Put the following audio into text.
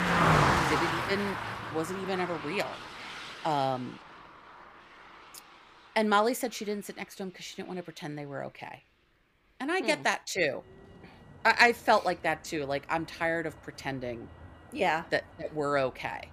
mm. did it even was it even ever real um, and Molly said she didn't sit next to him because she didn't want to pretend they were okay. And I hmm. get that too. I, I felt like that too. Like I'm tired of pretending Yeah. That, that we're okay.